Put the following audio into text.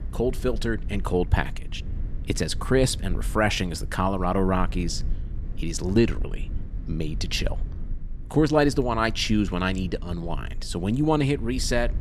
cold filtered, and cold packaged. It's as crisp and refreshing as the Colorado Rockies. It is literally made to chill. Coors Light is the one I choose when I need to unwind. So when you want to hit reset,